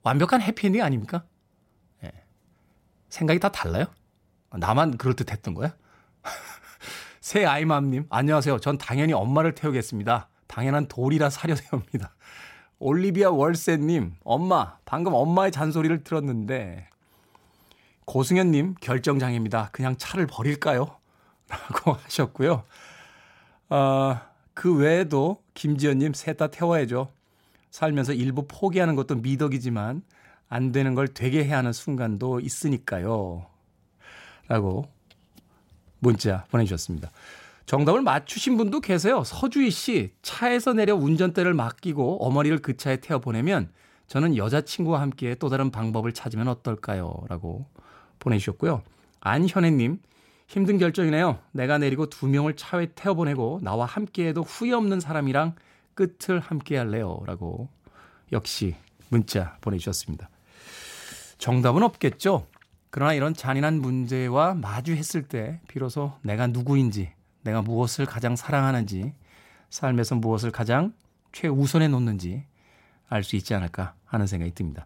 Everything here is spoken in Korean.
완벽한 해피엔딩 아닙니까? 생각이 다 달라요. 나만 그럴 듯했던 거야? 새아이맘님, 안녕하세요. 전 당연히 엄마를 태우겠습니다. 당연한 도리라 사려대옵니다. 올리비아 월세님, 엄마, 방금 엄마의 잔소리를 들었는데, 고승현님, 결정장애입니다. 그냥 차를 버릴까요? 라고 하셨고요. 어, 그 외에도 김지현님, 셋다 태워야죠. 살면서 일부 포기하는 것도 미덕이지만, 안 되는 걸 되게 해야 하는 순간도 있으니까요. 라고. 문자 보내 주셨습니다. 정답을 맞추신 분도 계세요. 서주희 씨 차에서 내려 운전대를 맡기고 어머니를 그 차에 태워 보내면 저는 여자 친구와 함께 또 다른 방법을 찾으면 어떨까요라고 보내 주셨고요. 안현애 님. 힘든 결정이네요. 내가 내리고 두 명을 차에 태워 보내고 나와 함께 해도 후회 없는 사람이랑 끝을 함께 할래요라고 역시 문자 보내 주셨습니다. 정답은 없겠죠? 그러나 이런 잔인한 문제와 마주했을 때, 비로소 내가 누구인지, 내가 무엇을 가장 사랑하는지, 삶에서 무엇을 가장 최우선에 놓는지 알수 있지 않을까 하는 생각이 듭니다.